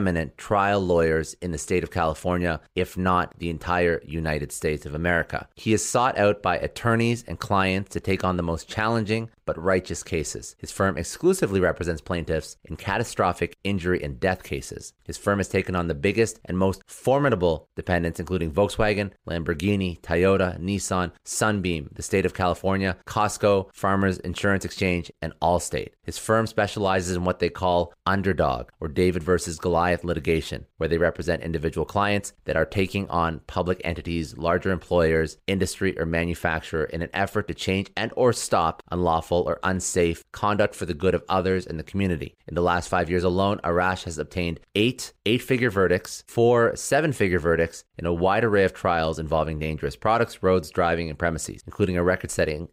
trial lawyers in the state of California, if not the entire United States of America. He is sought out by attorneys and clients to take on the most challenging but righteous cases. his firm exclusively represents plaintiffs in catastrophic injury and death cases. his firm has taken on the biggest and most formidable dependents, including volkswagen, lamborghini, toyota, nissan, sunbeam, the state of california, costco, farmers insurance exchange, and allstate. his firm specializes in what they call underdog or david versus goliath litigation, where they represent individual clients that are taking on public entities, larger employers, industry, or manufacturer in an effort to change and or stop unlawful or unsafe conduct for the good of others in the community. In the last five years alone, Arash has obtained eight eight-figure verdicts, four seven-figure verdicts, and a wide array of trials involving dangerous products, roads, driving, and premises, including a record-setting